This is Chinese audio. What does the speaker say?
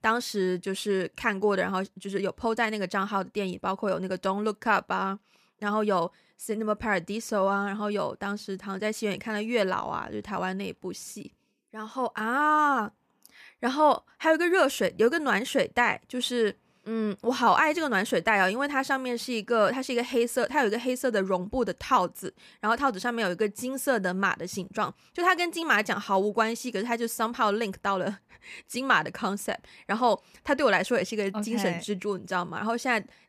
当时就是看过的，然后就是有 PO 在那个账号的电影，包括有那个 Don't Look Up 啊，然后有 Cinema Paradiso 啊，然后有当时躺在戏院看的月老》啊，就是台湾那一部戏，然后啊。然后还有一个热水，有一个暖水袋，就是嗯，我好爱这个暖水袋啊、哦，因为它上面是一个，它是一个黑色，它有一个黑色的绒布的套子，然后套子上面有一个金色的马的形状，就它跟金马奖毫无关系，可是它就 somehow link 到了金马的 concept，然后它对我来说也是一个精神支柱，okay. 你知道吗？然后现